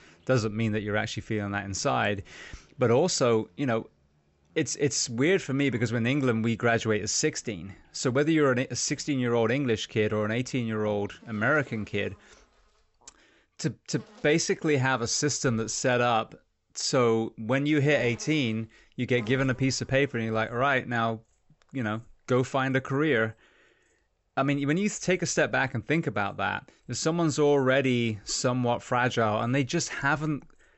doesn't mean that you're actually feeling that inside. But also you know it's it's weird for me because we're in England we graduate at sixteen. So whether you're an, a sixteen year old English kid or an eighteen year old American kid, to to basically have a system that's set up so when you hit eighteen you get given a piece of paper and you're like all right now you know go find a career. I mean, when you take a step back and think about that, if someone's already somewhat fragile and they just haven't